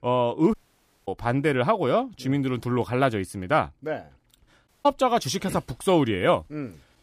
어, 의회도 반대를 하고요. 주민들은 둘로 갈라져 있습니다. 네. 사업자가 주식회사 북서울이에요.